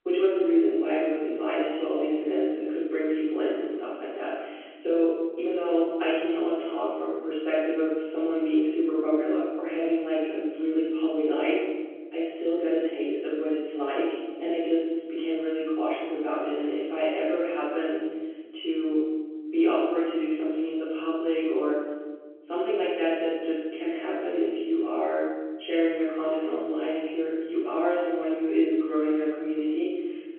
which was the reason why I was invited to all these events and could bring people in and stuff like that. So even though I cannot talk from a perspective of someone being super popular or having like a really public life, I still got a taste of what it's like. And I just became really cautious about it. And if I ever happen to be offered to do something in the public or something like that that just can happen if you are sharing your content online, if you you are someone who is growing a community.